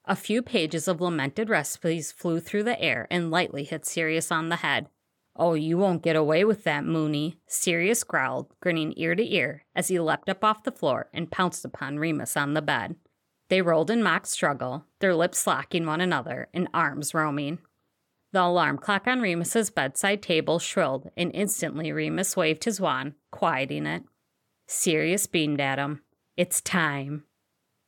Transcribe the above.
A few pages of lamented recipes flew through the air and lightly hit Sirius on the head. Oh, you won't get away with that, Mooney, Sirius growled, grinning ear to ear, as he leapt up off the floor and pounced upon Remus on the bed. They rolled in mock struggle, their lips locking one another and arms roaming. The alarm clock on Remus's bedside table shrilled, and instantly Remus waved his wand, quieting it. Sirius beamed at him. It's time.